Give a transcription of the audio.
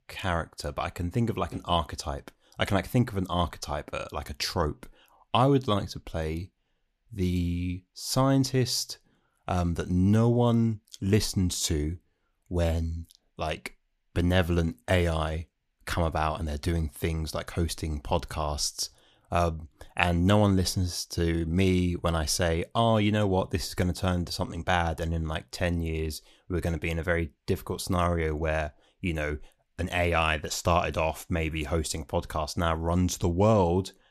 character, but I can think of like an archetype. I can like think of an archetype, uh, like a trope. I would like to play the scientist. Um, that no one listens to when like benevolent ai come about and they're doing things like hosting podcasts um, and no one listens to me when i say oh you know what this is going to turn into something bad and in like 10 years we're going to be in a very difficult scenario where you know an ai that started off maybe hosting podcasts now runs the world